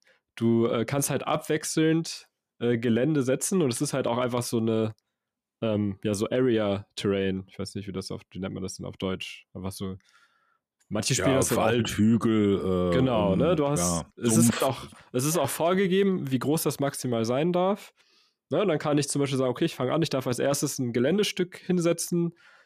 Du äh, kannst halt abwechselnd äh, Gelände setzen und es ist halt auch einfach so eine, ähm, ja, so Area-Terrain. Ich weiß nicht, wie das auf, wie nennt man das denn auf Deutsch, aber so. Manche Spieler ja, so. Waldhügel. Halt äh, genau, und, ne? Du hast. Ja, es, ist auch, es ist auch vorgegeben, wie groß das maximal sein darf. Ne? Dann kann ich zum Beispiel sagen, okay, ich fange an, ich darf als erstes ein Geländestück hinsetzen.